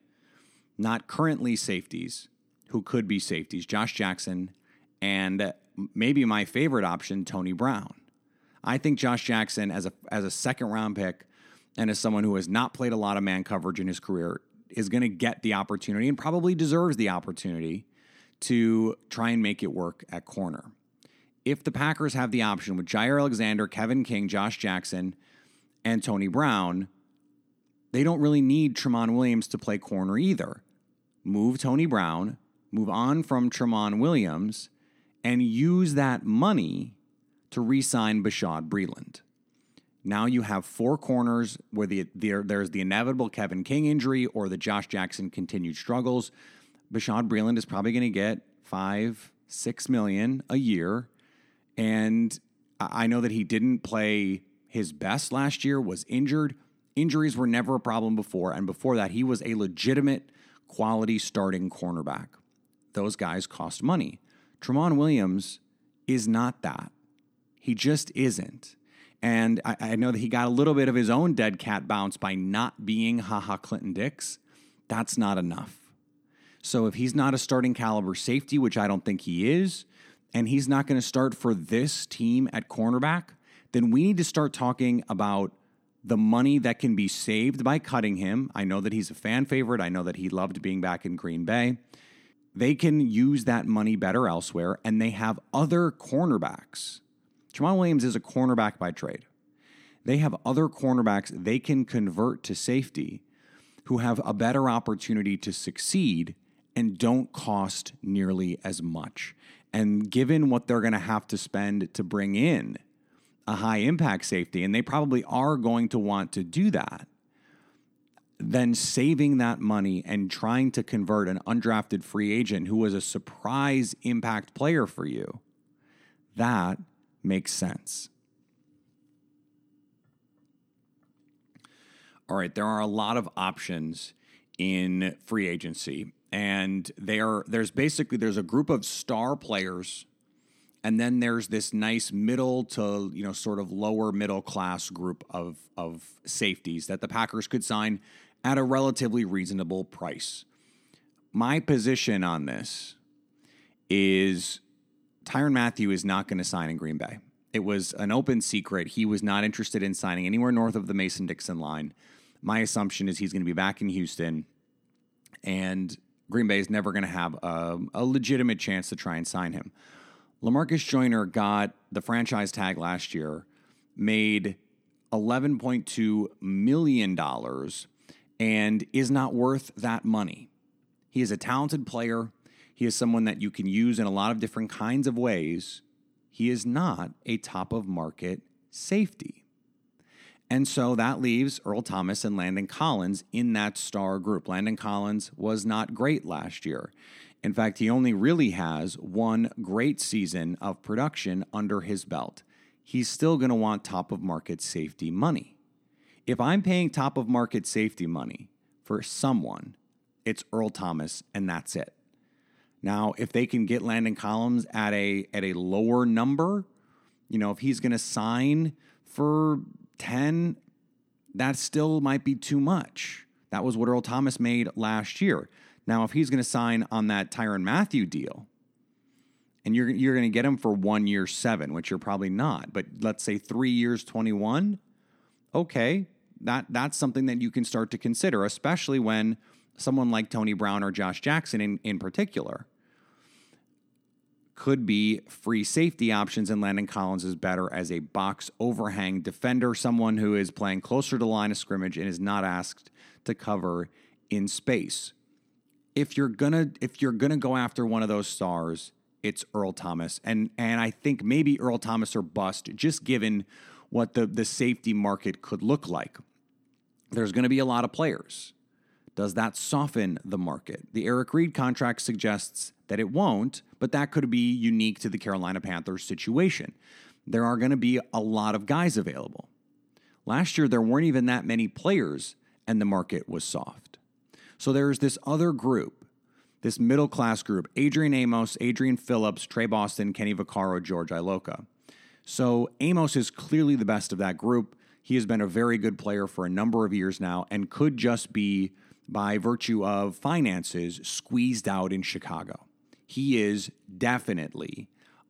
not currently safeties. Who could be safeties? Josh Jackson and maybe my favorite option, Tony Brown. I think Josh Jackson, as a as a second round pick, and as someone who has not played a lot of man coverage in his career, is going to get the opportunity and probably deserves the opportunity to try and make it work at corner. If the Packers have the option with Jair Alexander, Kevin King, Josh Jackson, and Tony Brown, they don't really need Tremon Williams to play corner either. Move Tony Brown. Move on from Tremon Williams and use that money to re sign Bashad Breeland. Now you have four corners where the, the, there's the inevitable Kevin King injury or the Josh Jackson continued struggles. Bashad Breland is probably going to get five, six million a year. And I know that he didn't play his best last year, was injured. Injuries were never a problem before. And before that, he was a legitimate quality starting cornerback. Those guys cost money. Tremont Williams is not that. He just isn't. And I, I know that he got a little bit of his own dead cat bounce by not being haha ha Clinton Dix. That's not enough. So, if he's not a starting caliber safety, which I don't think he is, and he's not going to start for this team at cornerback, then we need to start talking about the money that can be saved by cutting him. I know that he's a fan favorite, I know that he loved being back in Green Bay. They can use that money better elsewhere, and they have other cornerbacks. Jamal Williams is a cornerback by trade. They have other cornerbacks they can convert to safety who have a better opportunity to succeed and don't cost nearly as much. And given what they're going to have to spend to bring in a high impact safety, and they probably are going to want to do that then saving that money and trying to convert an undrafted free agent who was a surprise impact player for you that makes sense all right there are a lot of options in free agency and there there's basically there's a group of star players and then there's this nice middle to you know sort of lower middle class group of, of safeties that the packers could sign at a relatively reasonable price. My position on this is Tyron Matthew is not going to sign in Green Bay. It was an open secret. He was not interested in signing anywhere north of the Mason Dixon line. My assumption is he's going to be back in Houston and Green Bay is never going to have a, a legitimate chance to try and sign him. Lamarcus Joyner got the franchise tag last year, made $11.2 million and is not worth that money. He is a talented player. He is someone that you can use in a lot of different kinds of ways. He is not a top of market safety. And so that leaves Earl Thomas and Landon Collins in that star group. Landon Collins was not great last year. In fact, he only really has one great season of production under his belt. He's still going to want top of market safety money. If I'm paying top of market safety money for someone, it's Earl Thomas and that's it. Now, if they can get Landon Collins at a at a lower number, you know, if he's going to sign for 10, that still might be too much. That was what Earl Thomas made last year. Now, if he's going to sign on that Tyron Matthew deal and you're you're going to get him for 1 year 7, which you're probably not, but let's say 3 years 21, okay. That, that's something that you can start to consider, especially when someone like Tony Brown or Josh Jackson in, in particular could be free safety options, and Landon Collins is better as a box overhang defender, someone who is playing closer to the line of scrimmage and is not asked to cover in space. If you're going to go after one of those stars, it's Earl Thomas, and, and I think maybe Earl Thomas or Bust, just given what the, the safety market could look like. There's going to be a lot of players. Does that soften the market? The Eric Reed contract suggests that it won't, but that could be unique to the Carolina Panthers situation. There are going to be a lot of guys available. Last year, there weren't even that many players, and the market was soft. So there's this other group, this middle class group Adrian Amos, Adrian Phillips, Trey Boston, Kenny Vaccaro, George Iloka. So Amos is clearly the best of that group. He has been a very good player for a number of years now and could just be, by virtue of finances, squeezed out in Chicago. He is definitely